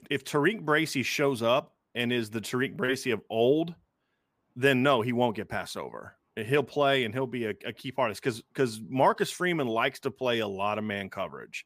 if tariq bracy shows up and is the tariq bracy of old then no he won't get passed over he'll play and he'll be a, a key part of because because marcus freeman likes to play a lot of man coverage